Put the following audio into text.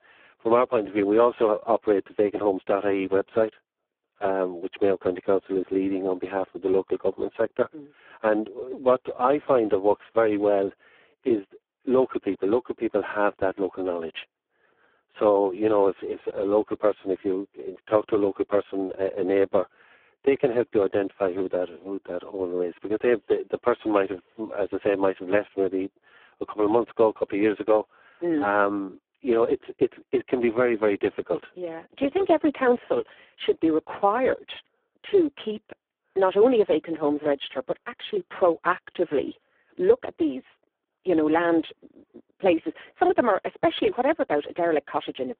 From our point of view, we also operate the veganhomes.ie website, um, which Mayo County Council is leading on behalf of the local government sector. Mm. And what I find that works very well is local people. Local people have that local knowledge. So you know, if if a local person, if you talk to a local person, a, a neighbour, they can help you identify who that who that owner is, because they, the the person might have, as I say, might have left maybe a couple of months ago, a couple of years ago. Mm. Um. You know, it's, it's, it can be very, very difficult. Yeah. Do to, you think every council should be required to keep not only a vacant homes register, but actually proactively look at these, you know, land places? Some of them are, especially, whatever about a derelict cottage in a